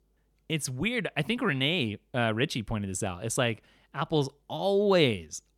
It's weird. I think Renee uh, Richie pointed this out. It's like Apple's always,